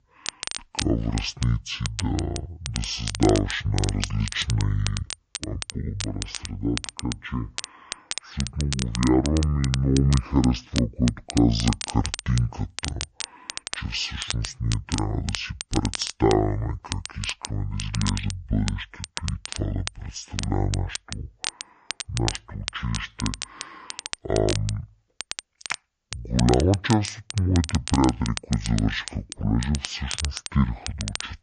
така връзници да, да създаваш на различна и по-добра среда. Така че абсолютно го вярвам и много ми харесва, което каза за картинката, че всъщност ние трябва да си представяме как искаме да изглежда бъдещето и това да представлява нашото нашето училище. Ам, голяма част от моите приятели, които завършиха колежа, всъщност стираха да